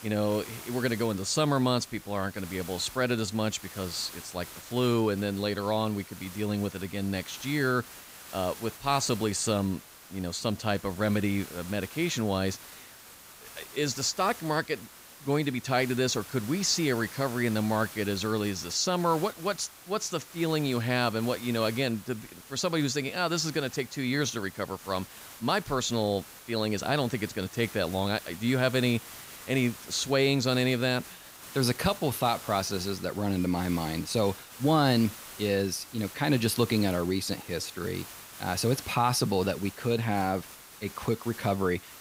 you know, we're going to go into summer months, people aren't going to be able to spread it as much because it's like the flu, and then later on we could be dealing with it again next year. Uh, with possibly some, you know, some type of remedy, uh, medication-wise, is the stock market going to be tied to this, or could we see a recovery in the market as early as the summer? What, what's what's the feeling you have, and what you know? Again, to be, for somebody who's thinking, oh, this is going to take two years to recover from, my personal feeling is I don't think it's going to take that long. I, I, do you have any any swayings on any of that? There's a couple of thought processes that run into my mind. So one is you know, kind of just looking at our recent history. Uh, so it's possible that we could have a quick recovery,